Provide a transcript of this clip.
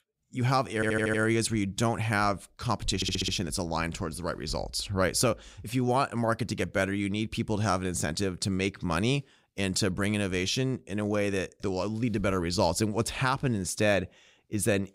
You have areas where you don't have competition that's aligned towards the right results, right? So, if you want a market to get better, you need people to have an incentive to make money and to bring innovation in a way that will lead to better results. And what's happened instead is that in